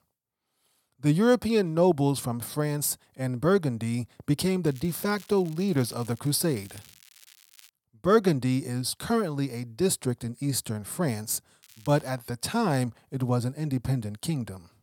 The European nobles from France and Burgundy became the de facto leaders of the Crusade. Burgundy is currently a district in eastern France but at the time, it was an independent kingdom.